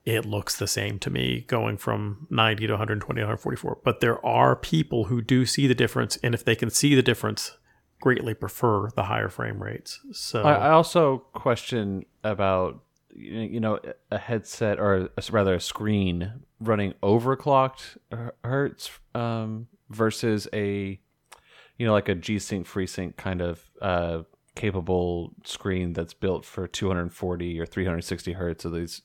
It looks the same to me going from 90 to 120, 144. But there are people who do see the difference. And if they can see the difference, greatly prefer the higher frame rates. So I, I also question about, you know, a headset or a, rather a screen running overclocked hertz um, versus a, you know, like a G sync, free sync kind of. Uh, capable screen that's built for 240 or 360 Hertz of